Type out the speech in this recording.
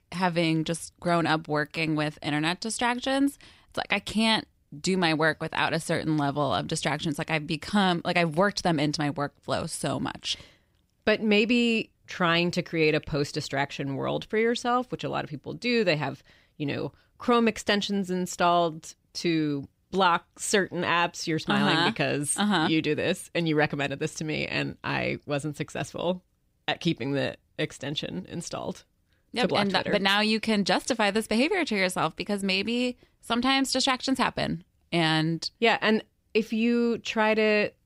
having just grown up working with internet distractions, it's like I can't do my work without a certain level of distractions. Like I've become, like I've worked them into my workflow so much. But maybe trying to create a post-distraction world for yourself which a lot of people do they have you know chrome extensions installed to block certain apps you're smiling uh-huh. because uh-huh. you do this and you recommended this to me and i wasn't successful at keeping the extension installed yep, th- but now you can justify this behavior to yourself because maybe sometimes distractions happen and yeah and if you try to